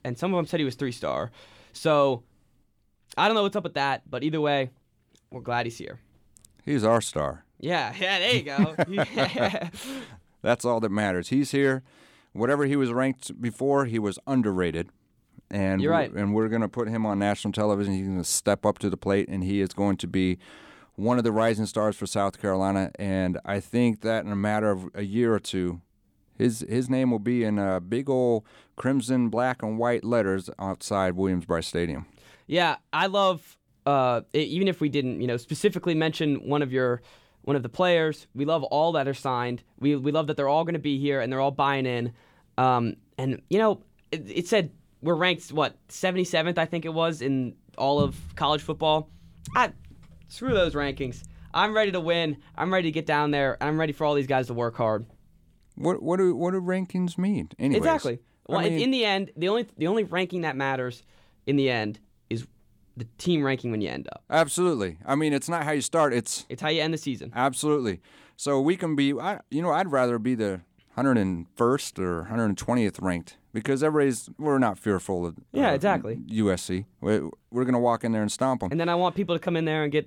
and some of them said he was three star. So I don't know what's up with that, but either way, we're glad he's here. He's our star. Yeah, yeah. There you go. yeah. That's all that matters. He's here. Whatever he was ranked before, he was underrated. you right. And we're gonna put him on national television. He's gonna step up to the plate, and he is going to be one of the rising stars for South Carolina and I think that in a matter of a year or two his his name will be in a big old crimson black and white letters outside williams bryce Stadium. Yeah, I love uh it, even if we didn't, you know, specifically mention one of your one of the players, we love all that are signed. We we love that they're all going to be here and they're all buying in. Um, and you know, it, it said we're ranked what? 77th, I think it was in all of college football. I Screw those rankings, I'm ready to win, I'm ready to get down there, I'm ready for all these guys to work hard what, what, do, what do rankings mean Anyways. exactly well I mean, in the end the only, the only ranking that matters in the end is the team ranking when you end up absolutely I mean it's not how you start it's it's how you end the season absolutely so we can be I, you know I'd rather be the... 101st or 120th ranked because everybody's, we're not fearful of Yeah, uh, exactly. USC. We're, we're going to walk in there and stomp them. And then I want people to come in there and get